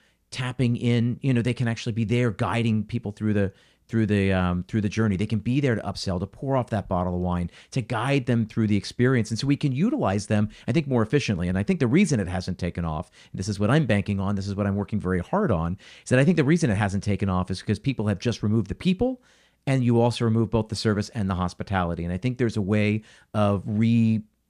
tapping in you know they can actually be there guiding people through the through the um, through the journey they can be there to upsell to pour off that bottle of wine to guide them through the experience and so we can utilize them i think more efficiently and i think the reason it hasn't taken off and this is what i'm banking on this is what i'm working very hard on is that i think the reason it hasn't taken off is because people have just removed the people and you also remove both the service and the hospitality and i think there's a way of re